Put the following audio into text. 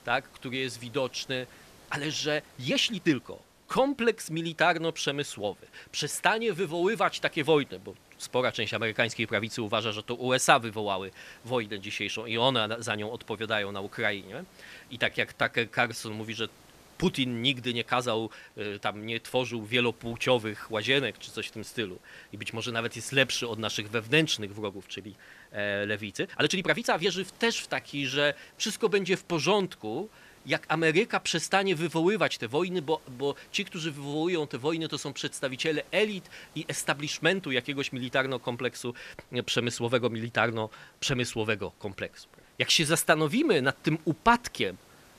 tak, który jest widoczny, ale że jeśli tylko Kompleks militarno-przemysłowy przestanie wywoływać takie wojny. Bo spora część amerykańskiej prawicy uważa, że to USA wywołały wojnę dzisiejszą, i one za nią odpowiadają na Ukrainie. I tak jak Tucker Carlson mówi, że. Putin nigdy nie kazał, y, tam nie tworzył wielopłciowych Łazienek czy coś w tym stylu. I być może nawet jest lepszy od naszych wewnętrznych wrogów, czyli e, lewicy. Ale czyli prawica wierzy w, też w taki, że wszystko będzie w porządku, jak Ameryka przestanie wywoływać te wojny, bo, bo ci, którzy wywołują te wojny, to są przedstawiciele elit i establishmentu jakiegoś militarno-kompleksu, nie, przemysłowego, militarno-przemysłowego kompleksu. Jak się zastanowimy nad tym upadkiem,